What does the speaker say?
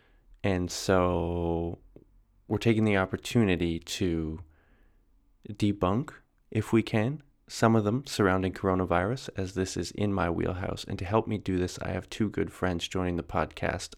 and so we're taking the opportunity to debunk if we can some of them surrounding coronavirus as this is in my wheelhouse and to help me do this i have two good friends joining the podcast